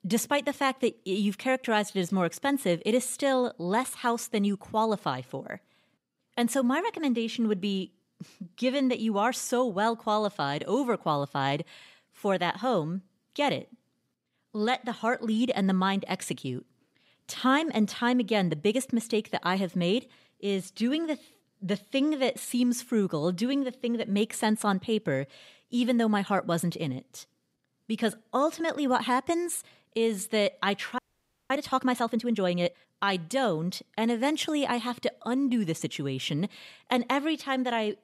despite the fact that you've characterized it as more expensive, it is still less house than you qualify for. And so my recommendation would be given that you are so well qualified, overqualified for that home, get it. Let the heart lead and the mind execute. Time and time again, the biggest mistake that I have made is doing the th- the thing that seems frugal, doing the thing that makes sense on paper, even though my heart wasn't in it. Because ultimately, what happens is that I try to talk myself into enjoying it, I don't, and eventually I have to undo the situation. And every time that I